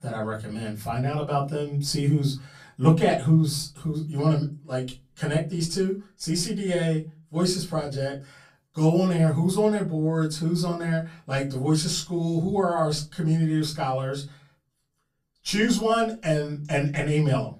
I recommend. Find out about them. See who's, look at who's who's you want to like connect these two. CCDA Voices Project. Go on there. Who's on their boards? Who's on there? Like the Voices School. Who are our community of scholars? Choose one and and, and email them.